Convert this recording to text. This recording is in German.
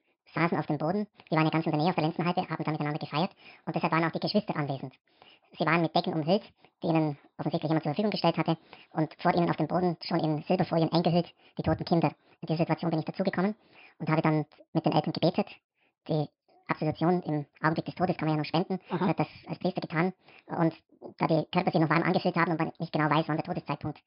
saßen auf dem Boden, die waren ja ganz in der Nähe auf der Lenzenhalbe, haben da miteinander gefeiert und deshalb waren auch die Geschwister anwesend. Sie waren mit Decken umhüllt, die ihnen offensichtlich jemand zur Verfügung gestellt hatte und vor ihnen auf dem Boden schon in Silberfolien eingehüllt die toten Kinder. In dieser Situation bin ich dazugekommen und habe dann mit den Eltern gebetet, die Absolution im Augenblick des Todes kann man ja noch spenden, Aha. wird das als Priester getan und da die Körper sich noch warm angefühlt haben und man nicht genau weiß, wann der Todeszeitpunkt